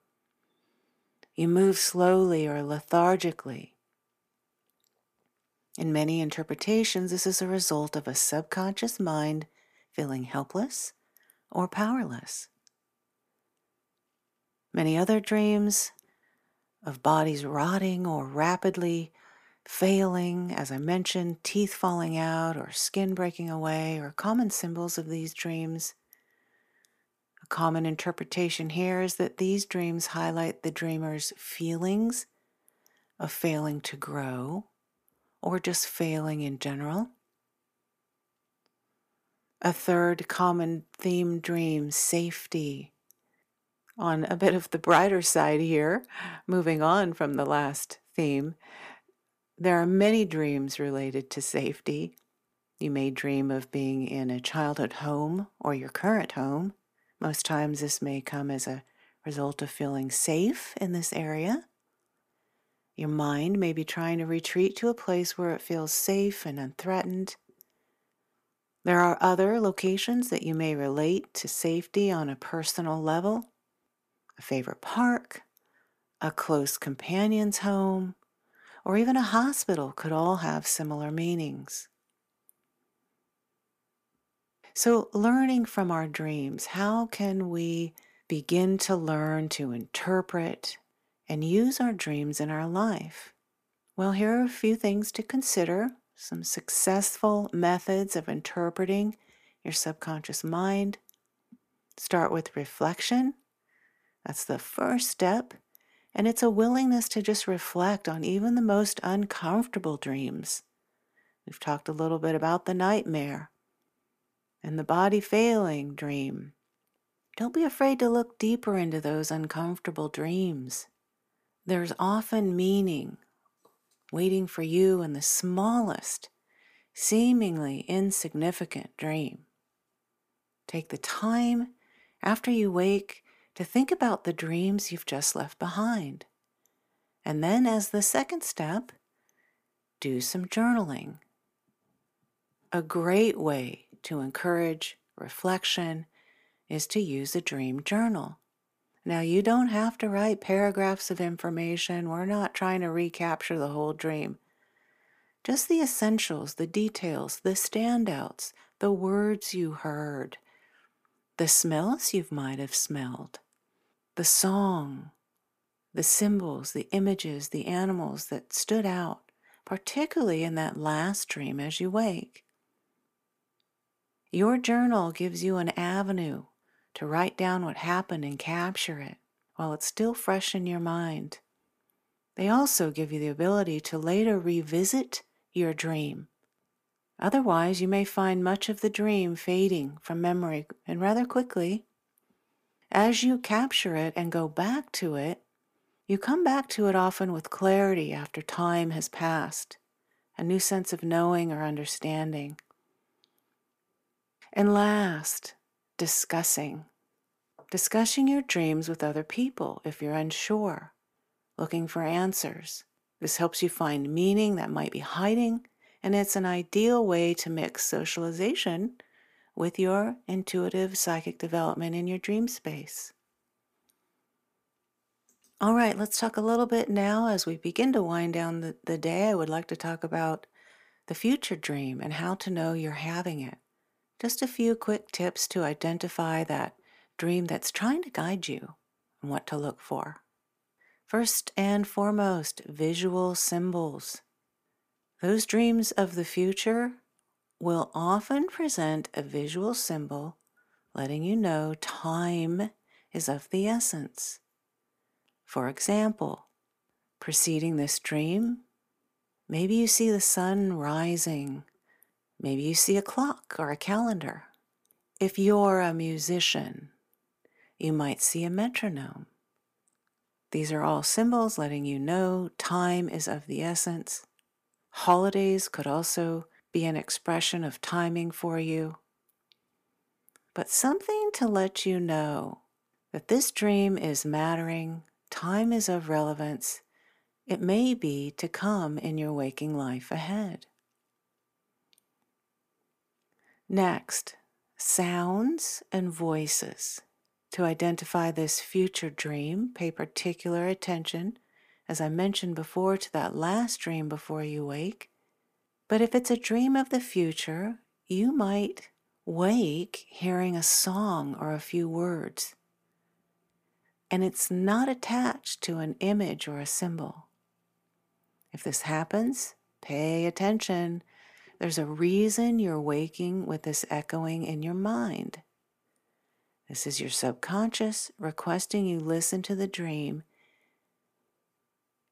You move slowly or lethargically. In many interpretations, this is a result of a subconscious mind feeling helpless or powerless. Many other dreams of bodies rotting or rapidly failing, as I mentioned, teeth falling out or skin breaking away, are common symbols of these dreams. A common interpretation here is that these dreams highlight the dreamer's feelings of failing to grow or just failing in general. A third common theme dream, safety. On a bit of the brighter side here, moving on from the last theme, there are many dreams related to safety. You may dream of being in a childhood home or your current home. Most times, this may come as a result of feeling safe in this area. Your mind may be trying to retreat to a place where it feels safe and unthreatened. There are other locations that you may relate to safety on a personal level. A favorite park, a close companion's home, or even a hospital could all have similar meanings. So, learning from our dreams, how can we begin to learn to interpret and use our dreams in our life? Well, here are a few things to consider some successful methods of interpreting your subconscious mind. Start with reflection. That's the first step, and it's a willingness to just reflect on even the most uncomfortable dreams. We've talked a little bit about the nightmare and the body failing dream. Don't be afraid to look deeper into those uncomfortable dreams. There's often meaning waiting for you in the smallest, seemingly insignificant dream. Take the time after you wake. To think about the dreams you've just left behind. And then, as the second step, do some journaling. A great way to encourage reflection is to use a dream journal. Now, you don't have to write paragraphs of information. We're not trying to recapture the whole dream. Just the essentials, the details, the standouts, the words you heard. The smells you might have smelled, the song, the symbols, the images, the animals that stood out, particularly in that last dream as you wake. Your journal gives you an avenue to write down what happened and capture it while it's still fresh in your mind. They also give you the ability to later revisit your dream. Otherwise, you may find much of the dream fading from memory and rather quickly. As you capture it and go back to it, you come back to it often with clarity after time has passed, a new sense of knowing or understanding. And last, discussing. Discussing your dreams with other people if you're unsure, looking for answers. This helps you find meaning that might be hiding and it's an ideal way to mix socialization with your intuitive psychic development in your dream space. All right, let's talk a little bit now as we begin to wind down the, the day. I would like to talk about the future dream and how to know you're having it. Just a few quick tips to identify that dream that's trying to guide you and what to look for. First and foremost, visual symbols. Those dreams of the future will often present a visual symbol letting you know time is of the essence. For example, preceding this dream, maybe you see the sun rising. Maybe you see a clock or a calendar. If you're a musician, you might see a metronome. These are all symbols letting you know time is of the essence. Holidays could also be an expression of timing for you. But something to let you know that this dream is mattering, time is of relevance, it may be to come in your waking life ahead. Next, sounds and voices. To identify this future dream, pay particular attention. As I mentioned before, to that last dream before you wake. But if it's a dream of the future, you might wake hearing a song or a few words. And it's not attached to an image or a symbol. If this happens, pay attention. There's a reason you're waking with this echoing in your mind. This is your subconscious requesting you listen to the dream.